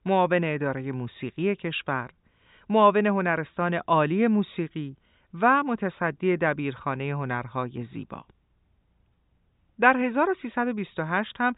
معاون اداره موسیقی کشور معاون هنرستان عالی موسیقی و متصدی دبیرخانه هنرهای زیبا در 1328 هم